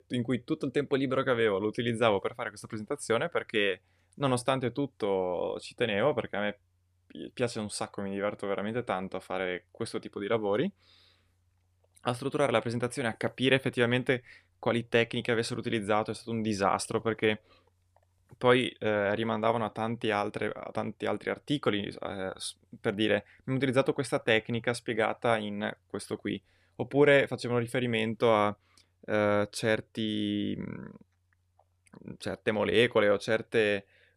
in cui tutto il tempo libero che avevo lo utilizzavo per fare questa presentazione. Perché, nonostante tutto ci tenevo, perché a me piace un sacco, mi diverto veramente tanto a fare questo tipo di lavori. A strutturare la presentazione, a capire effettivamente quali tecniche avessero utilizzato è stato un disastro perché poi eh, rimandavano a tanti, altre, a tanti altri articoli eh, per dire abbiamo utilizzato questa tecnica spiegata in questo qui oppure facevano riferimento a eh, certi, mh, certe molecole o certe,